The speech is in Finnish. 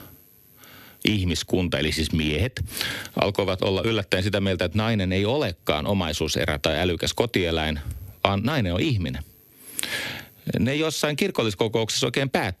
ihmiskunta, eli siis miehet, alkoivat olla yllättäen sitä mieltä, että nainen ei olekaan omaisuuserä tai älykäs kotieläin, vaan nainen on ihminen ne jossain kirkolliskokouksessa oikein